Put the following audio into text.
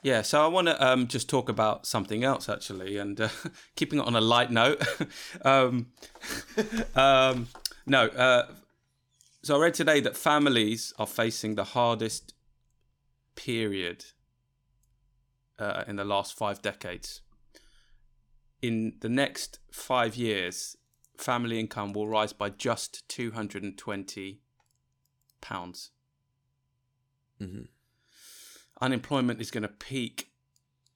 yeah, so I want to um, just talk about something else, actually, and uh, keeping it on a light note. um, um, no, uh, so I read today that families are facing the hardest period uh, in the last five decades. In the next five years, family income will rise by just £220. Mm hmm unemployment is going to peak